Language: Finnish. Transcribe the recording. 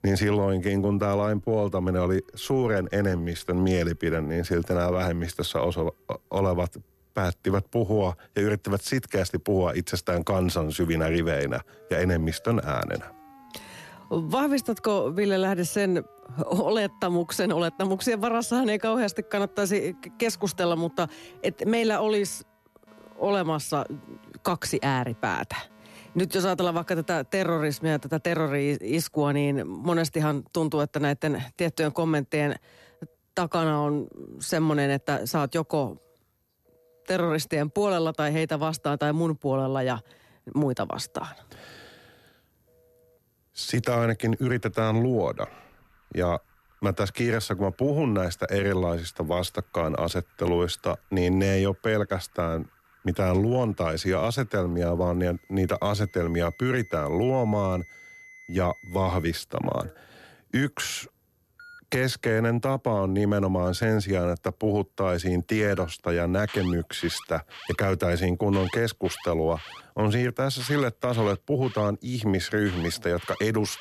niin silloinkin, kun tämä lain puoltaminen oli suuren enemmistön mielipide, niin silti nämä vähemmistössä osu- olevat päättivät puhua ja yrittivät sitkeästi puhua itsestään kansan syvinä riveinä ja enemmistön äänenä. Vahvistatko, Ville, lähde sen olettamuksen? Olettamuksien varassahan ei kauheasti kannattaisi keskustella, mutta meillä olisi olemassa kaksi ääripäätä. Nyt jos ajatellaan vaikka tätä terrorismia ja tätä terrori niin monestihan tuntuu, että näiden tiettyjen kommenttien takana on semmoinen, että saat joko terroristien puolella tai heitä vastaan tai mun puolella ja muita vastaan. Sitä ainakin yritetään luoda. Ja mä tässä kiireessä, kun mä puhun näistä erilaisista vastakkainasetteluista, asetteluista, niin ne ei ole pelkästään mitään luontaisia asetelmia, vaan niitä asetelmia pyritään luomaan ja vahvistamaan. Yksi keskeinen tapa on nimenomaan sen sijaan, että puhuttaisiin tiedosta ja näkemyksistä ja käytäisiin kunnon keskustelua, on siirtää sille tasolle, että puhutaan ihmisryhmistä, jotka